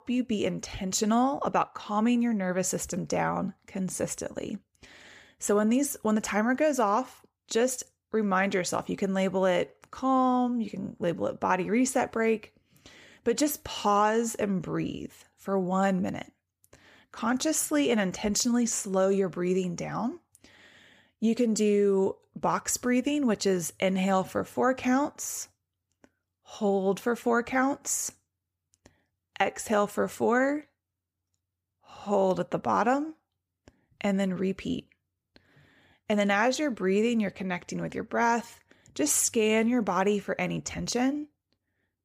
you be intentional about calming your nervous system down consistently so when these when the timer goes off just remind yourself you can label it, Calm, you can label it body reset break, but just pause and breathe for one minute. Consciously and intentionally slow your breathing down. You can do box breathing, which is inhale for four counts, hold for four counts, exhale for four, hold at the bottom, and then repeat. And then as you're breathing, you're connecting with your breath just scan your body for any tension